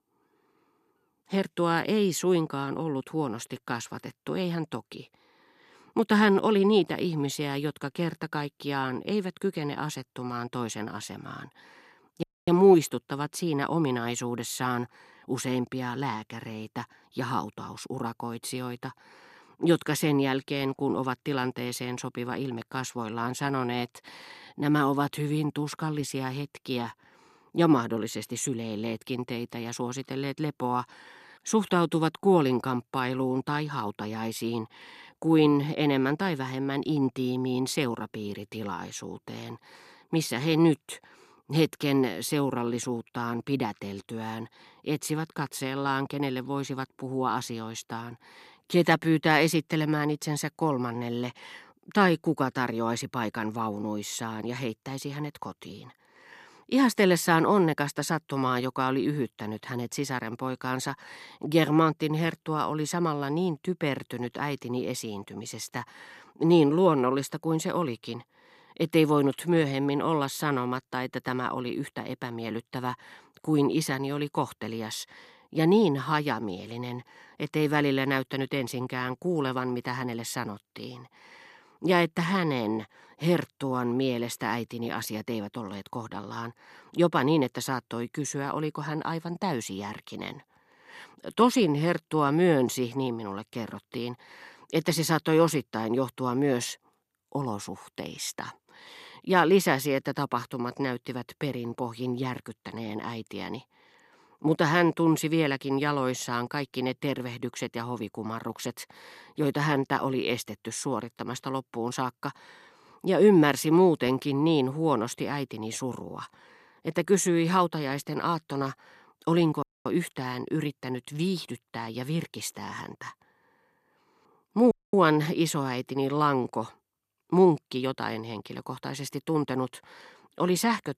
Hertua ei suinkaan ollut huonosti kasvatettu, eihän toki. Mutta hän oli niitä ihmisiä, jotka kertakaikkiaan eivät kykene asettumaan toisen asemaan ja muistuttavat siinä ominaisuudessaan useimpia lääkäreitä ja hautausurakoitsijoita, jotka sen jälkeen, kun ovat tilanteeseen sopiva ilme kasvoillaan sanoneet, että nämä ovat hyvin tuskallisia hetkiä ja mahdollisesti syleilleetkin teitä ja suositelleet lepoa, suhtautuvat kuolinkamppailuun tai hautajaisiin kuin enemmän tai vähemmän intiimiin seurapiiritilaisuuteen, missä he nyt hetken seurallisuuttaan pidäteltyään, etsivät katseellaan, kenelle voisivat puhua asioistaan, ketä pyytää esittelemään itsensä kolmannelle, tai kuka tarjoaisi paikan vaunuissaan ja heittäisi hänet kotiin. Ihastellessaan onnekasta sattumaa, joka oli yhyttänyt hänet sisaren poikaansa, Germantin herttua oli samalla niin typertynyt äitini esiintymisestä, niin luonnollista kuin se olikin ettei voinut myöhemmin olla sanomatta, että tämä oli yhtä epämiellyttävä kuin isäni oli kohtelias ja niin hajamielinen, ettei välillä näyttänyt ensinkään kuulevan, mitä hänelle sanottiin. Ja että hänen, Herttuan mielestä äitini asiat eivät olleet kohdallaan, jopa niin, että saattoi kysyä, oliko hän aivan täysijärkinen. Tosin Herttua myönsi, niin minulle kerrottiin, että se saattoi osittain johtua myös olosuhteista. Ja lisäsi, että tapahtumat näyttivät perin pohjin järkyttäneen äitiäni. Mutta hän tunsi vieläkin jaloissaan kaikki ne tervehdykset ja hovikumarrukset, joita häntä oli estetty suorittamasta loppuun saakka, ja ymmärsi muutenkin niin huonosti äitini surua, että kysyi hautajaisten aattona, olinko yhtään yrittänyt viihdyttää ja virkistää häntä. Muuan isoäitini lanko, Munkki, jotain henkilökohtaisesti tuntenut, oli